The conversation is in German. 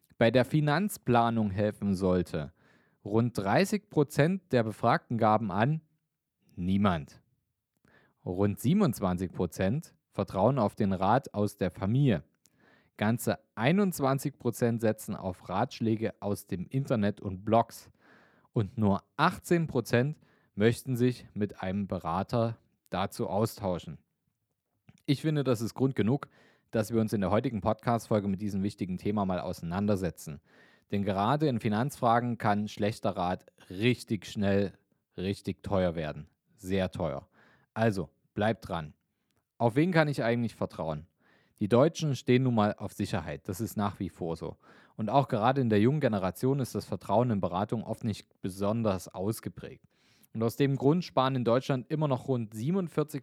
bei der Finanzplanung helfen sollte. Rund 30 der Befragten gaben an: Niemand. Rund 27 Prozent vertrauen auf den Rat aus der Familie. Ganze 21 Prozent setzen auf Ratschläge aus dem Internet und Blogs und nur 18 Prozent Möchten sich mit einem Berater dazu austauschen? Ich finde, das ist Grund genug, dass wir uns in der heutigen Podcast-Folge mit diesem wichtigen Thema mal auseinandersetzen. Denn gerade in Finanzfragen kann schlechter Rat richtig schnell richtig teuer werden. Sehr teuer. Also bleibt dran. Auf wen kann ich eigentlich vertrauen? Die Deutschen stehen nun mal auf Sicherheit. Das ist nach wie vor so. Und auch gerade in der jungen Generation ist das Vertrauen in Beratung oft nicht besonders ausgeprägt. Und aus dem Grund sparen in Deutschland immer noch rund